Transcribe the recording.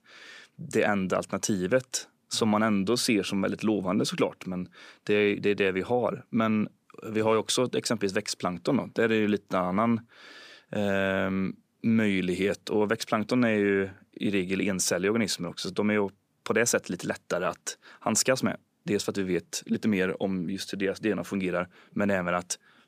det enda alternativet som man ändå ser som väldigt lovande såklart. Men det är det vi har. Men vi har ju också exempelvis växtplankton. Då. Där är det ju lite annan eh, möjlighet. Och växtplankton är ju i regel encelliga organismer också. Så de är ju på det sättet lite lättare att handskas med. Dels för att vi vet lite mer om just hur deras dna fungerar men även att